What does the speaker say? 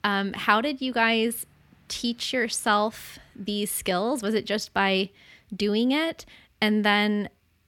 um, how did you guys teach yourself these skills? Was it just by doing it? And then,